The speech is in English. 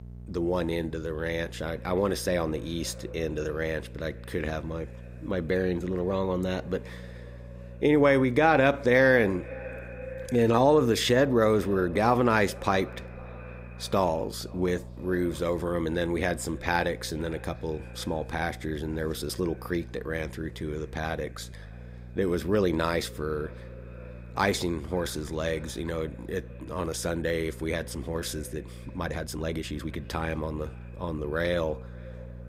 the one end of the ranch. I, I want to say on the east end of the ranch, but I could have my my bearings a little wrong on that. But anyway, we got up there, and and all of the shed rows were galvanized piped stalls with roofs over them and then we had some paddocks and then a couple small pastures and there was this little creek that ran through two of the paddocks that was really nice for icing horses legs you know it, it on a sunday if we had some horses that might have had some leg issues we could tie them on the on the rail